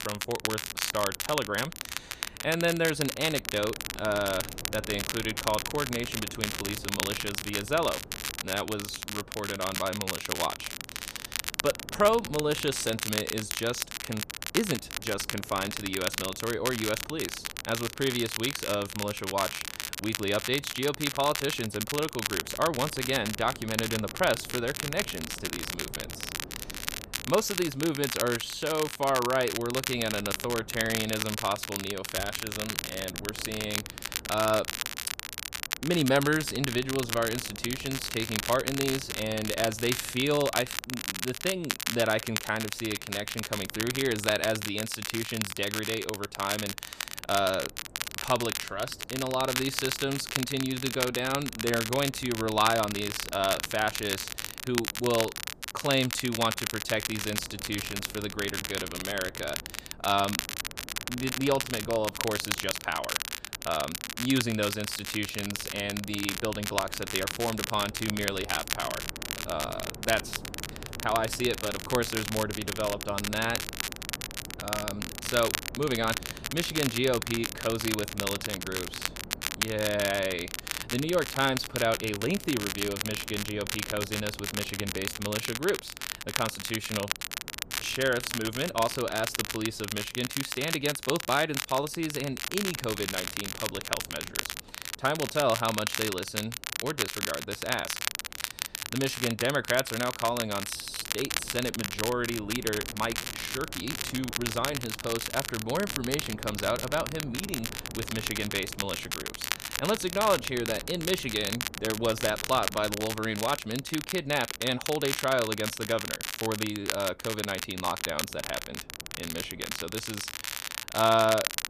from Fort Worth Star Telegram. And then there's an anecdote uh, that they included called Coordination Between Police and Militias via Zello. That was reported on by Militia Watch. But pro militia sentiment is just. Con- isn't just confined to the US military or US police. As with previous weeks of Militia Watch weekly updates, GOP politicians and political groups are once again documented in the press for their connections to these movements. Most of these movements are so far right we're looking at an authoritarianism possible neo-fascism and we're seeing uh Many members, individuals of our institutions taking part in these, and as they feel, I, the thing that I can kind of see a connection coming through here is that as the institutions degradate over time and uh, public trust in a lot of these systems continues to go down, they're going to rely on these uh, fascists who will claim to want to protect these institutions for the greater good of America. Um, the, the ultimate goal, of course, is just power. Um, using those institutions and the building blocks that they are formed upon to merely have power. Uh, that's how I see it, but of course there's more to be developed on that. Um, so moving on Michigan GOP cozy with militant groups. Yay. The New York Times put out a lengthy review of Michigan GOP coziness with Michigan based militia groups. The constitutional. Sheriff's movement also asked the police of Michigan to stand against both Biden's policies and any COVID-19 public health measures. Time will tell how much they listen or disregard this ask. The Michigan Democrats are now calling on State Senate Majority Leader Mike Shirkey to resign his post after more information comes out about him meeting with Michigan-based militia groups. And let's acknowledge here that in Michigan there was that plot by the Wolverine Watchmen to kidnap and hold a trial against the governor for the uh, COVID-19 lockdowns that happened in Michigan. So this is